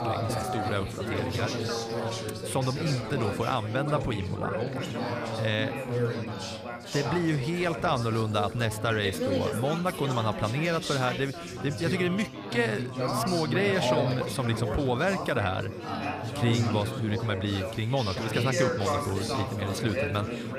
länge, så här stora uppdateringar som de inte då får använda på Imola. Eh, det blir ju helt annorlunda att nästa race då, Monaco, när man har planerat för det här, det, det, jag tycker det är mycket smågrejer som, som liksom påverkar det här kring vad, hur det kommer bli kring Monaco. Vi ska snacka upp Monaco lite mer i slutet, men